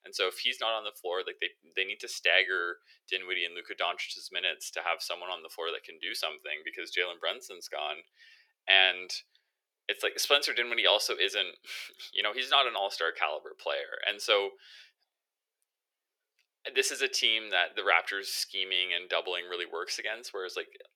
And so if he's not on the floor, like they, they need to stagger Dinwiddie and Luka Doncic's minutes to have someone on the floor that can do something because Jalen Brunson's gone. And it's like Spencer Dinwiddie also isn't, you know, he's not an all-star caliber player. And so this is a team that the Raptors scheming and doubling really works against. Whereas like